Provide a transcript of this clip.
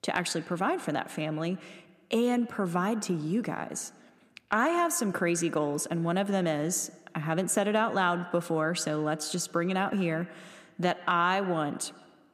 to actually provide for that family and provide to you guys I have some crazy goals and one of them is I haven't said it out loud before so let's just bring it out here that I want